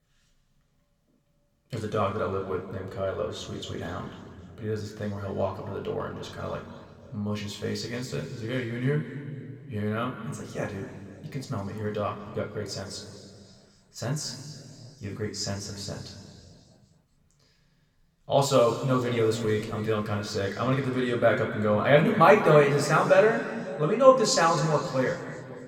there's a dog that I live with named Kylo, sweet, sweet hound. But he does this thing where he'll walk up to the door and just kind of like mush his face against it. He's like, hey, are you in here? You know, and it's like, yeah, dude, you can smell me. You're a dog. You've got great sense. Sense? You have a great sense of scent. Also, no video this week. I'm feeling kind of sick. I'm going to get the video back up and going. I got a new mic though. Does it sound better? Let me know if this sounds more clear.